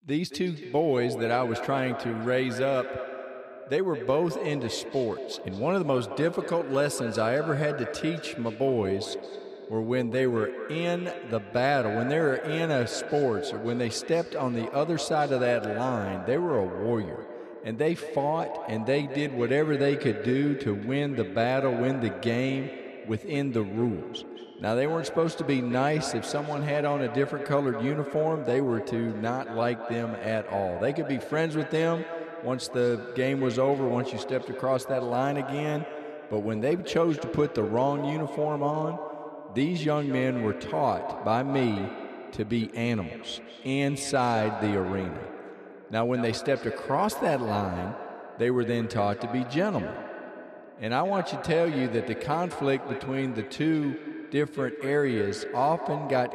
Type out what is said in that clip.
These two boys that I was trying to raise up, they were both into sports. And one of the most difficult lessons I ever had to teach my boys were when they were in the battle, when they were in a sports or when they stepped on the other side of that line, they were a warrior. And they fought and they did whatever they could do to win the battle, win the game within the rules. Now, they weren't supposed to be nice. If someone had on a different colored uniform, they were to not like them at all. They could be friends with them once the game was over, once you stepped across that line again. But when they chose to put the wrong uniform on, these young men were taught by me to be animals inside the arena. Now, when they stepped across that line, they were then taught to be gentlemen. And I want you to tell you that the conflict between the two different areas often got